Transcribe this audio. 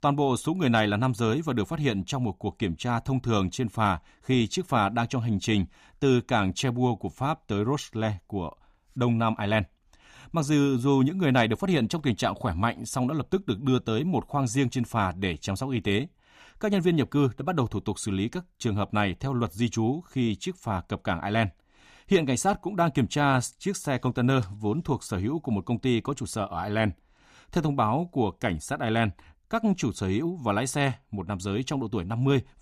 toàn bộ số người này là nam giới và được phát hiện trong một cuộc kiểm tra thông thường trên phà khi chiếc phà đang trong hành trình từ cảng Cherbourg của Pháp tới Rosslare của Đông Nam Ireland. Mặc dù dù những người này được phát hiện trong tình trạng khỏe mạnh, song đã lập tức được đưa tới một khoang riêng trên phà để chăm sóc y tế. Các nhân viên nhập cư đã bắt đầu thủ tục xử lý các trường hợp này theo luật di trú khi chiếc phà cập cảng Ireland. Hiện cảnh sát cũng đang kiểm tra chiếc xe container vốn thuộc sở hữu của một công ty có trụ sở ở Ireland. Theo thông báo của Cảnh sát Ireland, các chủ sở hữu và lái xe, một nam giới trong độ tuổi 50